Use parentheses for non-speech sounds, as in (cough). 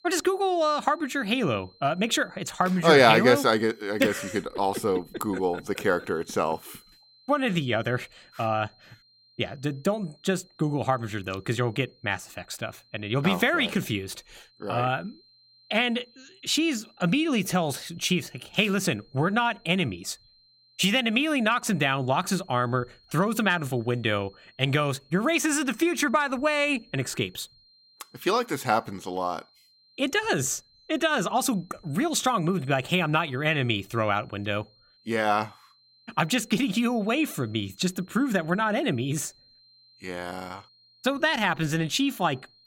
or just Google uh, Harbinger Halo. Uh, make sure it's Harbinger. Halo. Oh yeah. Halo. I guess I get, I guess you could also (laughs) Google the character itself. One or the other. Uh, yeah. Don't just Google Harbinger though, because you'll get Mass Effect stuff, and you'll be okay. very confused. Right. Uh, and she's immediately tells chiefs hey listen we're not enemies she then immediately knocks him down locks his armor throws him out of a window and goes your race is in the future by the way and escapes i feel like this happens a lot it does it does also real strong move to be like hey i'm not your enemy throw out window yeah i'm just getting you away from me just to prove that we're not enemies yeah so that happens and a chief like